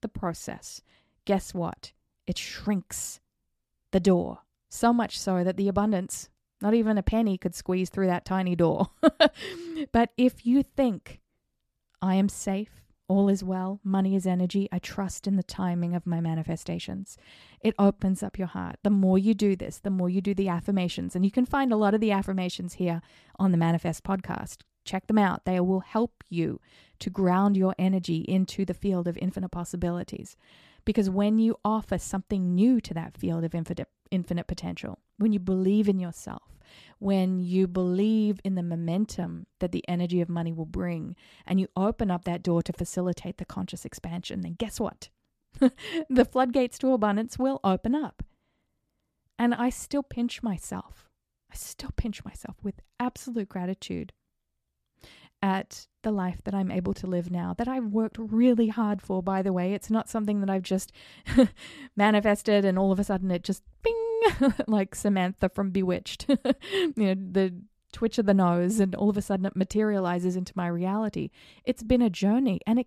the process. Guess what? It shrinks the door so much so that the abundance. Not even a penny could squeeze through that tiny door. but if you think, I am safe, all is well, money is energy, I trust in the timing of my manifestations. It opens up your heart. The more you do this, the more you do the affirmations. And you can find a lot of the affirmations here on the Manifest podcast. Check them out, they will help you to ground your energy into the field of infinite possibilities. Because when you offer something new to that field of infinite, infinite potential, when you believe in yourself, when you believe in the momentum that the energy of money will bring, and you open up that door to facilitate the conscious expansion, then guess what? the floodgates to abundance will open up. And I still pinch myself, I still pinch myself with absolute gratitude at the life that I'm able to live now, that I've worked really hard for, by the way. It's not something that I've just manifested and all of a sudden it just bing like Samantha from Bewitched. you know, the twitch of the nose and all of a sudden it materializes into my reality. It's been a journey and